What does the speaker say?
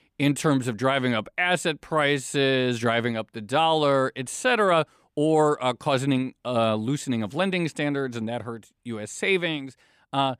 in terms of driving up asset prices, driving up the dollar, et cetera, or uh, causing a uh, loosening of lending standards, and that hurts U.S. savings. Uh,